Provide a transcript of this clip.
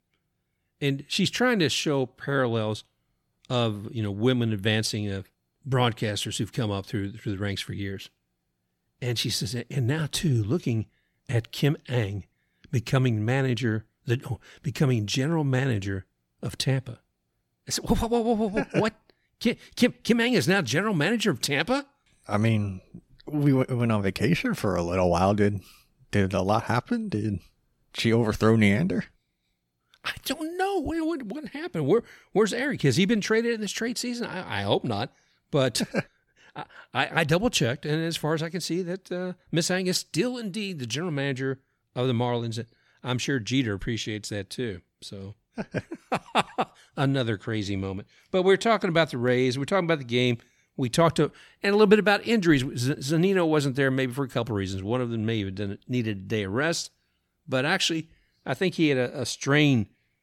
And she's trying to show parallels of, you know, women advancing of broadcasters who've come up through through the ranks for years. And she says, and now, too, looking at Kim Ang becoming manager, the, oh, becoming general manager of Tampa. I said, whoa, whoa, whoa, whoa, whoa what? Kim, Kim Ang is now general manager of Tampa. I mean, we went on vacation for a little while. Did did a lot happen? Did she overthrow Neander? I don't know. What what, what happened? Where Where's Eric? Has he been traded in this trade season? I, I hope not. But I, I, I double checked, and as far as I can see, that uh, Miss Angus is still indeed the general manager of the Marlins. I'm sure Jeter appreciates that too. So. Another crazy moment, but we're talking about the Rays. We're talking about the game. We talked to and a little bit about injuries. Z- Zanino wasn't there, maybe for a couple reasons. One of them may have needed a day of rest, but actually, I think he had a, a strain,